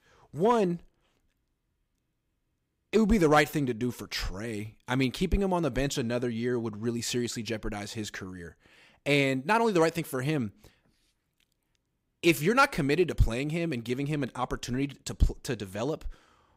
one it would be the right thing to do for trey i mean keeping him on the bench another year would really seriously jeopardize his career and not only the right thing for him if you're not committed to playing him and giving him an opportunity to, to, to develop